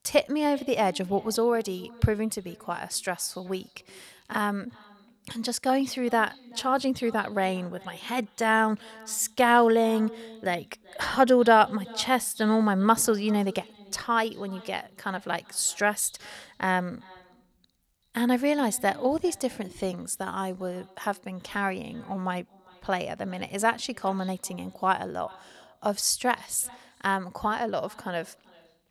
tipped me over the edge of what was already proving to be quite a stressful week um, and just going through that, charging through that rain with my head down, scowling, like huddled up, my chest and all my muscles—you know—they get tight when you get kind of like stressed. Um, and I realized that all these different things that I would have been carrying on my plate at the minute is actually culminating in quite a lot of stress, um, quite a lot of kind of